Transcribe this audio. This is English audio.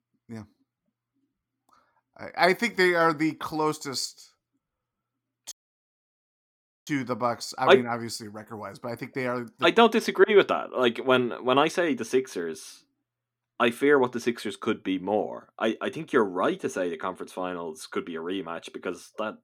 yeah, I, I think they are the closest to the Bucks. I, I mean, obviously record wise, but I think they are. The- I don't disagree with that. Like when, when I say the Sixers, I fear what the Sixers could be more. I, I think you're right to say the conference finals could be a rematch because that